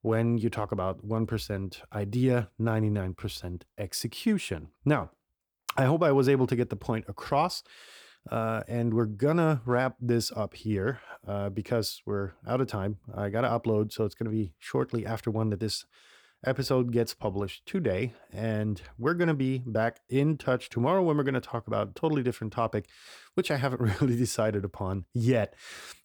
when you talk about 1% idea, 99% execution. Now, I hope I was able to get the point across. Uh, and we're going to wrap this up here uh, because we're out of time. I got to upload. So it's going to be shortly after one that this. Episode gets published today, and we're going to be back in touch tomorrow when we're going to talk about a totally different topic, which I haven't really decided upon yet.